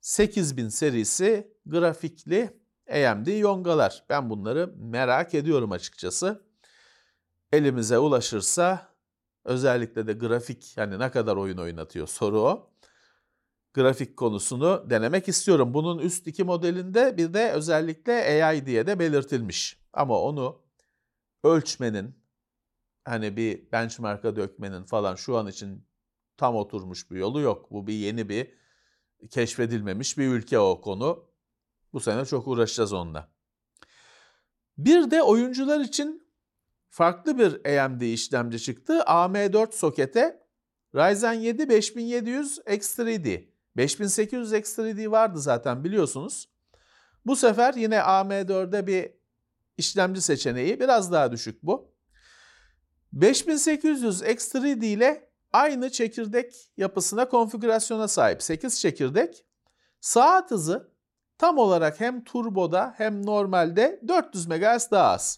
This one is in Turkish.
8000 serisi grafikli AMD yongalar. Ben bunları merak ediyorum açıkçası. Elimize ulaşırsa, özellikle de grafik yani ne kadar oyun oynatıyor soru. O. Grafik konusunu denemek istiyorum. Bunun üst iki modelinde bir de özellikle AI diye de belirtilmiş. Ama onu ölçmenin hani bir benchmarka dökmenin falan şu an için tam oturmuş bir yolu yok. Bu bir yeni bir keşfedilmemiş bir ülke o konu. Bu sene çok uğraşacağız onda. Bir de oyuncular için farklı bir AMD işlemci çıktı. AM4 sokete Ryzen 7 5700 X3D. 5800 X3D vardı zaten biliyorsunuz. Bu sefer yine AM4'de bir işlemci seçeneği biraz daha düşük bu. 5800 X3D ile aynı çekirdek yapısına konfigürasyona sahip 8 çekirdek. Saat hızı tam olarak hem turboda hem normalde 400 MHz daha az.